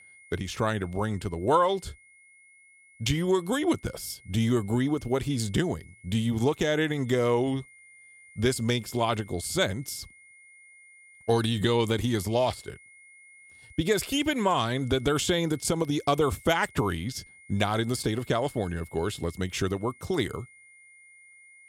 that he's trying to bring to the world. Do you agree with this? Do you agree with what he's doing? Do you look at it and go, this makes logical sense? Or do you go that he has lost it? Because keep in mind that they're saying that some of the other factories, not in the state of California, of course, let's make sure that we're clear,